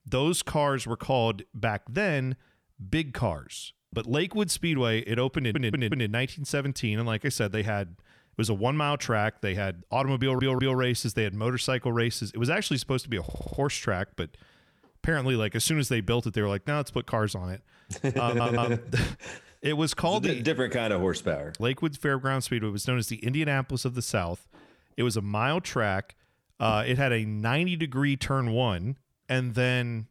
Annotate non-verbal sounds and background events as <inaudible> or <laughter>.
Those cars were called back then big cars. But Lakewood Speedway, it opened in 1917, and like I said, they had it was a one-mile track. They had automobile races, they had motorcycle races. It was actually supposed to be a horse track, but apparently, like as soon as they built it, they were like, no, let's put cars on it." Um, <laughs> it was called it's a d- the different kind of horsepower. Lakewood Fairground Speedway it was known as the Indianapolis of the South. It was a mile track. Uh, it had a 90-degree turn one, and then.